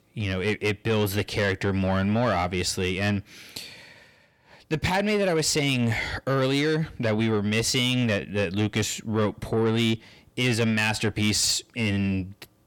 you know, it, it builds the character more and more, obviously. And the Padme that I was saying earlier that we were missing, that that Lucas wrote poorly, is a masterpiece in